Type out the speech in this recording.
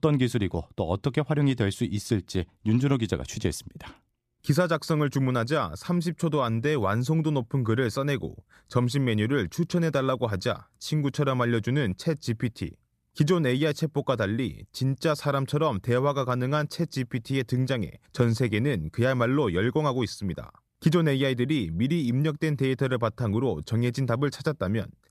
기술이고 또 어떻게 활용이 될수 있을지 윤준호 기자가 취재했습니다. 기사 작성을 주문하자 30초도 안돼 완성도 높은 글을 써내고 점심 메뉴를 추천해달라고 하자 친구처럼 알려주는 챗 GPT. 기존 AI 챗봇과 달리 진짜 사람처럼 대화가 가능한 챗 GPT의 등장에 전 세계는 그야말로 열광하고 있습니다. 기존 AI들이 미리 입력된 데이터를 바탕으로 정해진 답을 찾았다면